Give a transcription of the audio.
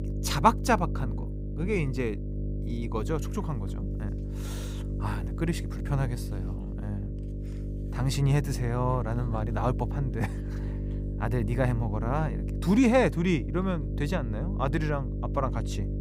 자박자박한 거 그게 이제 이거죠 촉촉한 거죠. 네. 아 끓이시기 불편하겠어요. 네. 당신이 해 드세요라는 말이 나올 법한데 아들 네가 해 먹어라 이렇게 둘이 해 둘이 이러면 되지 않나요? 아들이랑 아빠랑 같이